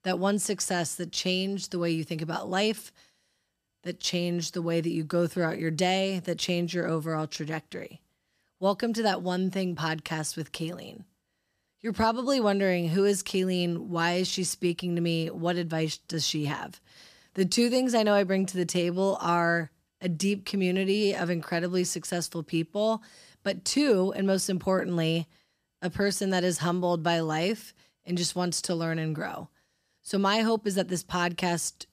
that one success that changed the way you think about life, that changed the way that you go throughout your day, that changed your overall trajectory? Welcome to that one thing podcast with Kayleen. You're probably wondering who is Kayleen? Why is she speaking to me? What advice does she have? The two things I know I bring to the table are. A deep community of incredibly successful people, but two, and most importantly, a person that is humbled by life and just wants to learn and grow. So, my hope is that this podcast